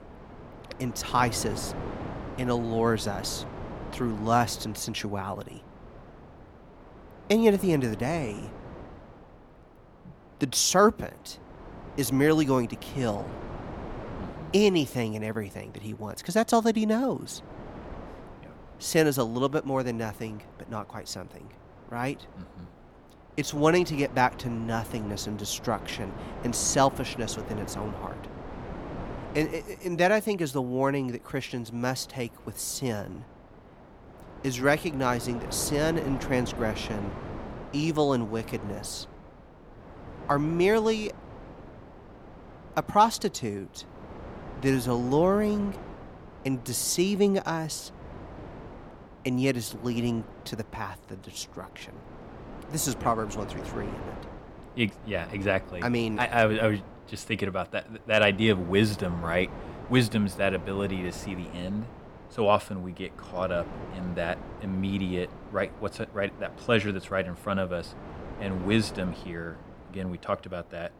entices and allures us through lust and sensuality and yet at the end of the day the serpent is merely going to kill mm-hmm. anything and everything that he wants because that's all that he knows sin is a little bit more than nothing but not quite something right mm-hmm. it's wanting to get back to nothingness and destruction and selfishness within its own heart and, and that i think is the warning that christians must take with sin is recognizing that sin and transgression evil and wickedness are merely a prostitute that is alluring and deceiving us and yet, is leading to the path of destruction. This is Proverbs yeah. one through three, isn't it? it? Yeah, exactly. I mean, I, I, was, I was just thinking about that—that that idea of wisdom, right? Wisdom is that ability to see the end. So often, we get caught up in that immediate right. What's it, right? That pleasure that's right in front of us, and wisdom here again. We talked about that,